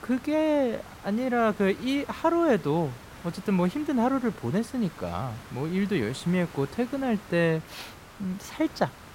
그게 아니라 그이 하루에도 어쨌든 뭐 힘든 하루를 보냈으니까 뭐 일도 열심히 했고 퇴근할 때음 살짝